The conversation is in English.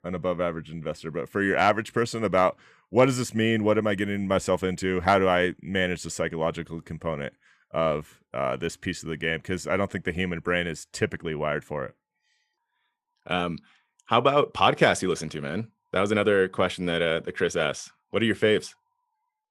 an above average investor but for your average person about what does this mean what am i getting myself into how do i manage the psychological component of uh, this piece of the game because i don't think the human brain is typically wired for it um, how about podcasts you listen to man that was another question that, uh, that chris asked what are your faves